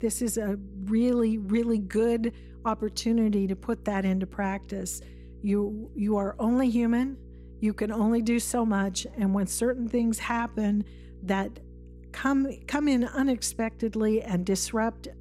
this is a really really good opportunity to put that into practice you you are only human you can only do so much. And when certain things happen that come, come in unexpectedly and disrupt